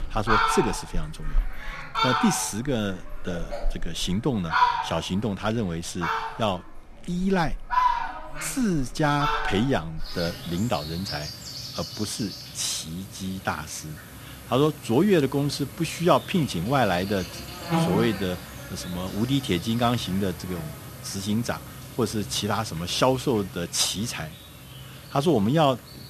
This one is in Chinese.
他说这个是非常重要。那第十个的这个行动呢，小行动，他认为是要依赖自家培养的领导人才。而不是奇迹大师，他说：“卓越的公司不需要聘请外来的所谓的什么无敌铁金刚型的这种执行长，或者是其他什么销售的奇才。”他说：“我们要